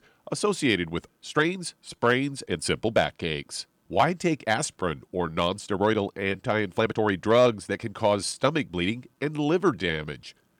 associated with strains sprains and simple backaches why take aspirin or non-steroidal anti-inflammatory drugs that can cause stomach bleeding and liver damage